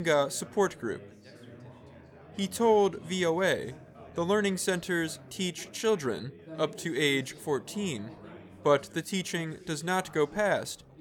support group. He told VOA, the learning centers teach children up to age 14, but the teaching does not go past